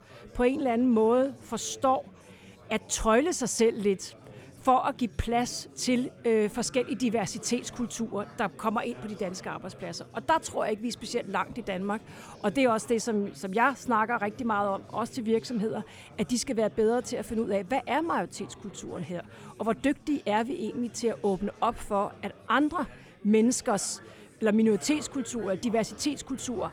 på en eller anden måde forstår at trøjle sig selv lidt for at give plads til øh, forskellige diversitetskulturer, der kommer ind på de danske arbejdspladser. Og der tror jeg ikke, vi er specielt langt i Danmark. Og det er også det, som, som jeg snakker rigtig meget om, også til virksomheder, at de skal være bedre til at finde ud af, hvad er majoritetskulturen her? Og hvor dygtige er vi egentlig til at åbne op for, at andre menneskers, eller minoritetskulturer, eller diversitetskulturer